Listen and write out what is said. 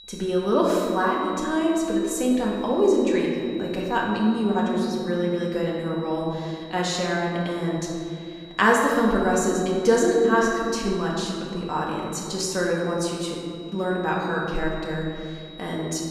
to be a little flat at times, but at the same time, always intriguing. Like I thought, Mimi Rogers was really, really good in her role as Sharon. And as the film progresses, it doesn't ask too much of the audience. It just sort of wants you to learn about her character and